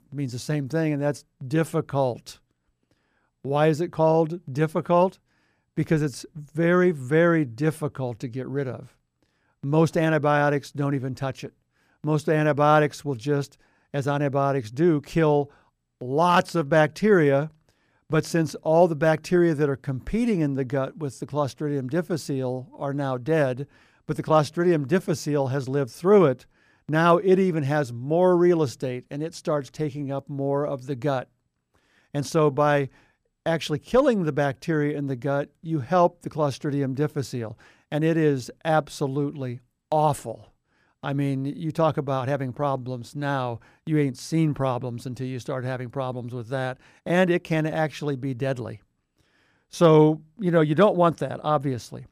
means the same thing and that's difficult why is it called difficult because it's very very difficult to get rid of most antibiotics don't even touch it most antibiotics will just as antibiotics do kill lots of bacteria but since all the bacteria that are competing in the gut with the clostridium difficile are now dead but the Clostridium difficile has lived through it. Now it even has more real estate and it starts taking up more of the gut. And so by actually killing the bacteria in the gut, you help the Clostridium difficile. And it is absolutely awful. I mean, you talk about having problems now. You ain't seen problems until you start having problems with that. And it can actually be deadly. So, you know, you don't want that, obviously.